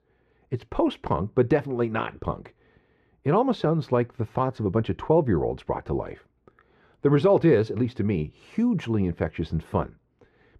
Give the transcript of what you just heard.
It's post punk, but definitely not punk. It almost sounds like the thoughts of a bunch of 12 year olds brought to life. The result is, at least to me, hugely infectious and fun.